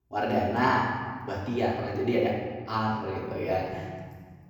Wardana Bahtiar. Jadi ada R gitu ya.